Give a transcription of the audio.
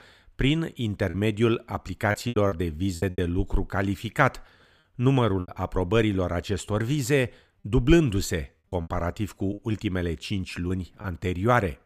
prin intermediul aplicațiilor de vize de lucru calificat, numărul aprobărilor acestor vize dublându-se comparativ cu ultimele 5 luni anterioare.